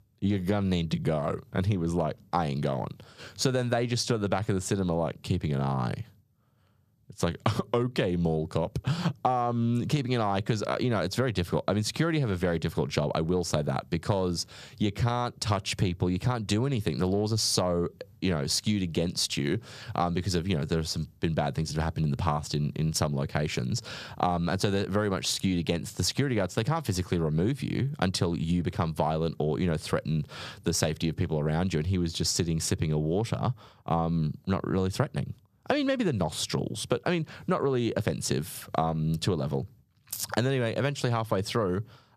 you're gonna need to go and he was like i ain't going so then they just stood at the back of the cinema like keeping an eye it's like, okay, mall cop. Um, keeping an eye because, uh, you know, it's very difficult. I mean, security have a very difficult job. I will say that because you can't touch people. You can't do anything. The laws are so, you know, skewed against you um, because of, you know, there have been bad things that have happened in the past in, in some locations. Um, and so they're very much skewed against the security guards. So they can't physically remove you until you become violent or, you know, threaten the safety of people around you. And he was just sitting, sipping a water. Um, not really threatening. I mean, maybe the nostrils, but I mean, not really offensive um, to a level. And then anyway, eventually, halfway through,